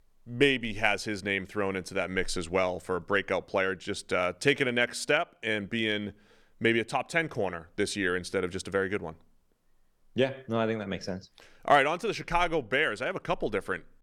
Maybe has his name thrown into that mix as well for a breakout player, just uh, taking a next step and being maybe a top ten corner this year instead of just a very good one. Yeah, no, I think that makes sense. All right, on to the Chicago Bears. I have a couple different